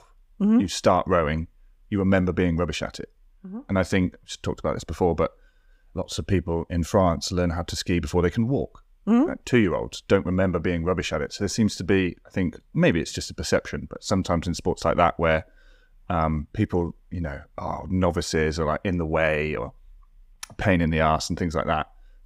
mm-hmm. you start rowing, you remember being rubbish at it. Mm-hmm. And I think, I've talked about this before, but lots of people in France learn how to ski before they can walk. Mm-hmm. Like Two year olds don't remember being rubbish at it. So there seems to be, I think, maybe it's just a perception, but sometimes in sports like that, where um, people, you know, are novices or like in the way or pain in the ass and things like that.